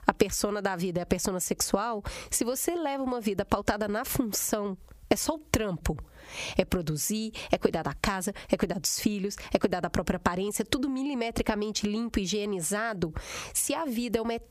a persona da vida é a persona sexual, se você leva uma vida pautada na função, é só o trampo. É produzir, é cuidar da casa, é cuidar dos filhos, é cuidar da própria aparência, tudo milimetricamente limpo, higienizado. Se a vida é uma